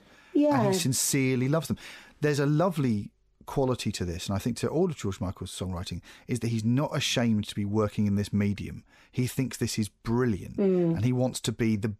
Yeah, and he sincerely loves them. There's a lovely quality to this, and I think to all of George Michael's songwriting is that he's not ashamed to be working in this medium. He thinks this is brilliant mm. and he wants to be the